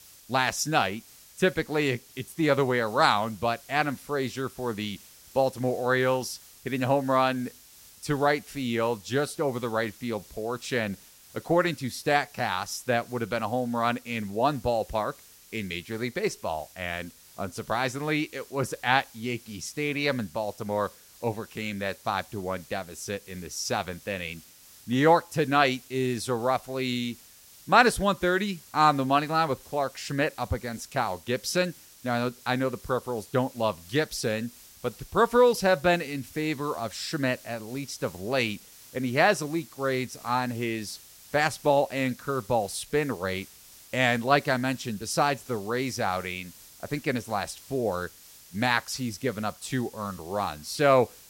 last night. Typically, it's the other way around. But Adam Frazier for the Baltimore Orioles hitting a home run to right field, just over the right field porch. And according to Statcast, that would have been a home run in one ballpark in Major League Baseball. And Unsurprisingly, it was at Yankee Stadium, and Baltimore overcame that 5-1 to deficit in the seventh inning. New York tonight is roughly minus 130 on the money line with Clark Schmidt up against Kyle Gibson. Now, I know, I know the peripherals don't love Gibson, but the peripherals have been in favor of Schmidt at least of late, and he has elite grades on his fastball and curveball spin rate. And like I mentioned, besides the raise outing, I think in his last four, Max, he's given up two earned runs. So